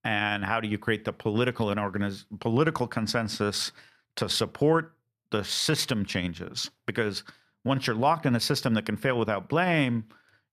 and how do you create the political and organis- political consensus to support? the system changes because once you're locked in a system that can fail without blame